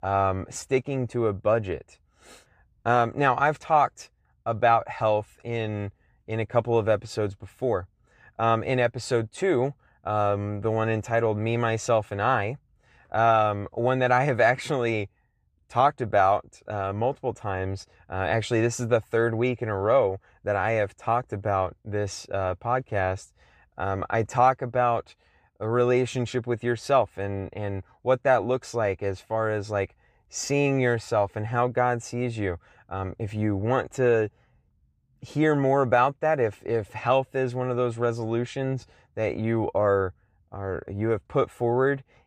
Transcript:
um, sticking to a budget. Um, now I've talked about health in in a couple of episodes before. Um, in episode two. Um, the one entitled me myself and I um, one that I have actually talked about uh, multiple times uh, actually this is the third week in a row that I have talked about this uh, podcast um, I talk about a relationship with yourself and, and what that looks like as far as like seeing yourself and how God sees you um, if you want to hear more about that if if health is one of those resolutions, that you are, are you have put forward